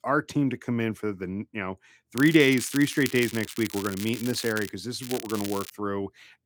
our team to come in for the you know three days, three straight days next week. We're going to meet in this area because this is what we're going to work through,